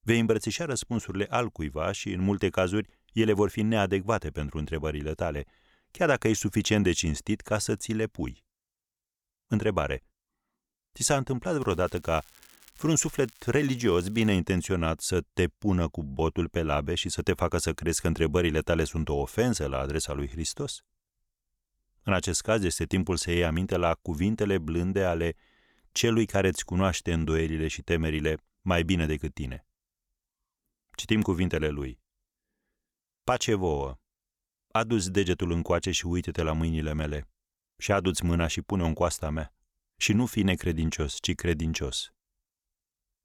Vei îmbrățișa răspunsurile al cuiva și, în multe cazuri, ele vor fi neadecvate pentru întrebările tale, chiar dacă ești suficient de cinstit ca să ți le pui. Întrebare. Ți s-a întâmplat vreodată ca un suflet religios bine intenționat să te pună cu botul pe labe și să te facă să crezi că întrebările tale sunt o ofensă la adresa lui Hristos? În acest caz este timpul să iei aminte la cuvintele blânde ale celui care îți cunoaște îndoierile și temerile mai bine decât tine. Citim cuvintele lui. Pace vouă! Adu-ți degetul încoace și uite-te la mâinile mele. Și adu mâna și pune-o în coasta mea. Și nu fi necredincios, ci credincios.